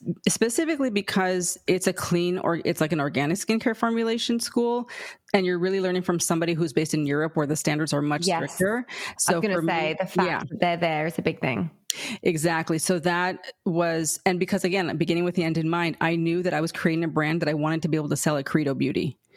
specifically because it's a clean or it's like an organic skincare formulation school, and you're really learning from somebody who's based in Europe, where the standards are much stricter. Yes. So I'm going to say me, the fact yeah. that they're there is a big thing. Exactly. So that was, and because again, beginning with the end in mind, I knew that I was creating a brand that I wanted to be able to sell at Credo Beauty.